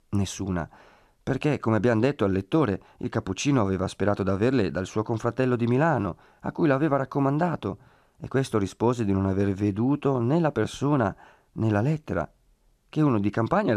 Nessuna. Perché, come abbiamo detto al lettore, il cappuccino aveva sperato di averle dal suo confratello di Milano, a cui l'aveva raccomandato. E questo rispose di non aver veduto né la persona né la lettera. Che uno di campagna